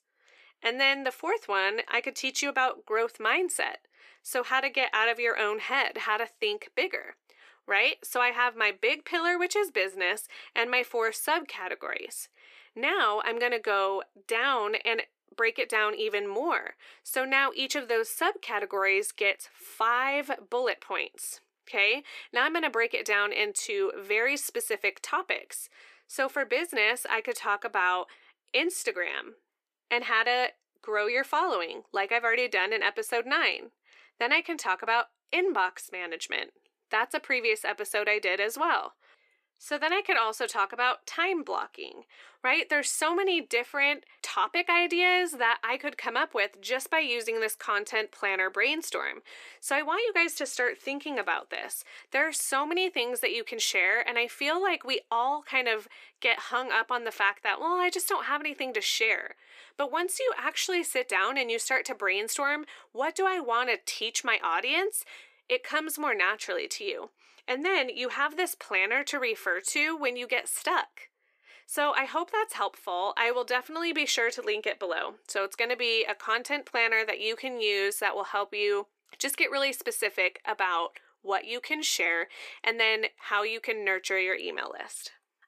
And then the fourth one, I could teach you about growth mindset. So, how to get out of your own head, how to think bigger, right? So, I have my big pillar, which is business, and my four subcategories. Now, I'm going to go down and Break it down even more. So now each of those subcategories gets five bullet points. Okay, now I'm going to break it down into very specific topics. So for business, I could talk about Instagram and how to grow your following, like I've already done in episode nine. Then I can talk about inbox management. That's a previous episode I did as well. So, then I could also talk about time blocking, right? There's so many different topic ideas that I could come up with just by using this content planner brainstorm. So, I want you guys to start thinking about this. There are so many things that you can share, and I feel like we all kind of get hung up on the fact that, well, I just don't have anything to share. But once you actually sit down and you start to brainstorm, what do I want to teach my audience? It comes more naturally to you. And then you have this planner to refer to when you get stuck. So I hope that's helpful. I will definitely be sure to link it below. So it's gonna be a content planner that you can use that will help you just get really specific about what you can share and then how you can nurture your email list.